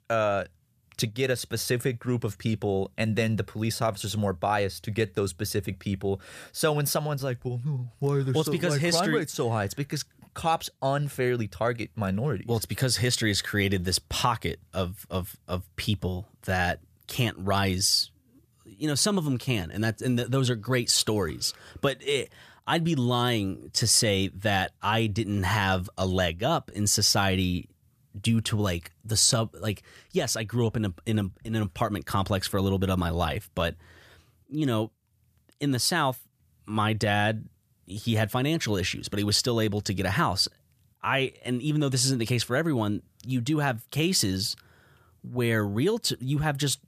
Uh, to get a specific group of people, and then the police officers are more biased to get those specific people. So when someone's like, "Well, why are they well, so?" Well, it's because high history- crime rate's so high. It's because cops unfairly target minorities. Well, it's because history has created this pocket of of, of people that can't rise. You know, some of them can, and that's and th- those are great stories. But it, I'd be lying to say that I didn't have a leg up in society due to like the sub like yes i grew up in a, in a in an apartment complex for a little bit of my life but you know in the south my dad he had financial issues but he was still able to get a house i and even though this isn't the case for everyone you do have cases where real you have just